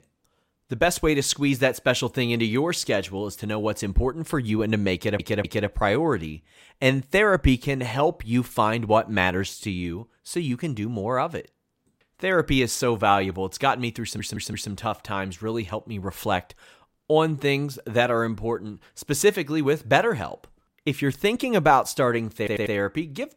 The best way to squeeze that special thing into your schedule is to know what's important for you and to make it a priority. And therapy can help you find what matters to you so you can do more of it. Therapy is so valuable. It's gotten me through some tough times, really helped me reflect on things that are important, specifically with BetterHelp. If you're thinking about starting therapy, give